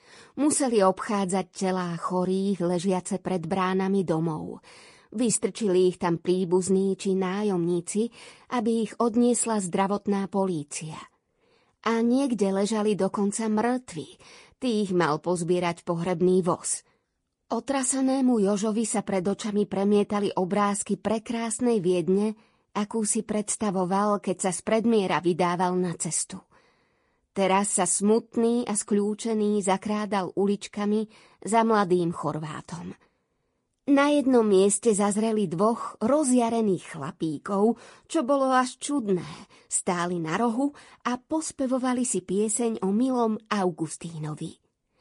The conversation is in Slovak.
Museli obchádzať telá chorých, ležiace pred bránami domov. Vystrčili ich tam príbuzní či nájomníci, aby ich odniesla zdravotná polícia. A niekde ležali dokonca mŕtvi, tých mal pozbierať pohrebný voz. Otrasanému Jožovi sa pred očami premietali obrázky prekrásnej viedne, Akú si predstavoval, keď sa z predmiera vydával na cestu. Teraz sa smutný a skľúčený zakrádal uličkami za mladým Chorvátom. Na jednom mieste zazreli dvoch rozjarených chlapíkov, čo bolo až čudné. Stáli na rohu a pospevovali si pieseň o milom Augustínovi.